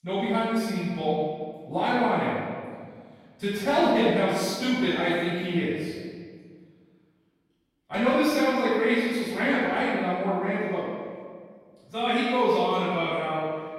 no behind the scenes bull, live on air to tell him how stupid I think he is. I know this sounds like Ray's useless rant, but I even got more to rant about. So he goes on about how